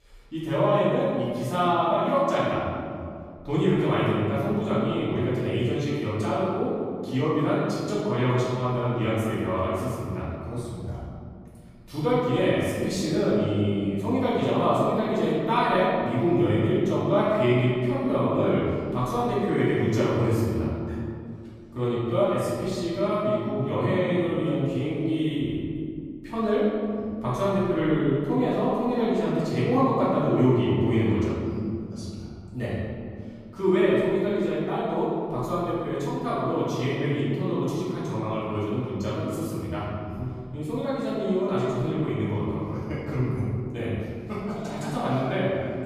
이 대화에는 이 기사가 1억짜리다. 돈이 이렇게 많이 되니까 송부장이 우리 같은 에이전시 기업 자르고 기업이랑 직접 거래하고 싶어 한다는 뉘앙스의 대화가 있었습니다. 그렇습니다. 두달 뒤에 SPC는 이 송이달 기자와 송이달 기자의 딸의 미국 여행 일정과 비행기 편명을 박수환 대표에게 문자로 보냈습니다. 네. 그러니까 SPC가 미국 여행을 위한 비행기 편을 박수환 대표를 통해서 송이달 기자한테 제공한 것 같다는 의혹이 보이는 거죠. 음, 맞습니다. 네. 그외 송희달 기자의 딸도 박수환 대표의 청탁으로 GM의 인턴으로 취직한 정황을 보여주는 문자도 있었습니다. 네, 송희달 기자님은 아직 조선일보에 있는 것 같더라고요. 네, 그럼요. 네. 제가 잘 찾아봤는데 네.